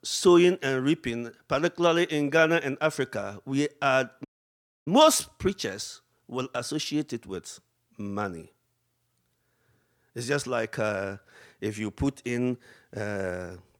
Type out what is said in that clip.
sowing and reaping, particularly in Ghana and Africa, we are, most preachers will associate it with money. It's just like uh, if you put in. Uh,